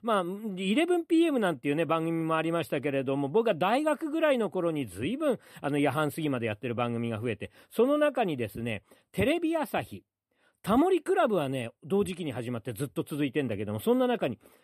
まあ、11pm なんていうね、番組もありましたけれども、僕は大学ぐらいの頃に随分、あの夜半過ぎまでやってる番組が増えて、その中にですね、テレビ朝日。タモリクラブはね、同時期に始まってずっと続いてんだけども、そんな中に、